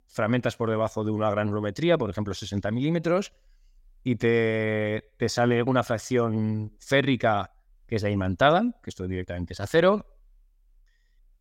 fragmentas por debajo de una gran por ejemplo, 60 milímetros, y te, te sale una fracción férrica que es la imantada, que esto directamente es acero.